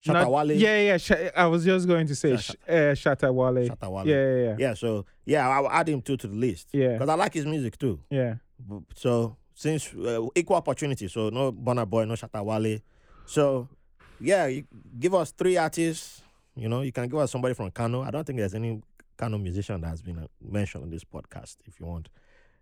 Not, yeah, yeah, sh- I was just going to say Shatta sh- uh, Wale. Yeah, yeah, yeah, yeah. So, yeah, I'll add him too to the list. Yeah. Because I like his music too. Yeah. So, since uh, equal opportunity, so no Bonner Boy, no Shatta Wale. So, yeah, you give us three artists. You know, you can give us somebody from Kano. I don't think there's any Kano musician that has been mentioned on this podcast if you want.